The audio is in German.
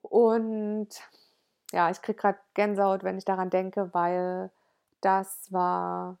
und ja ich kriege gerade gänsehaut wenn ich daran denke weil das war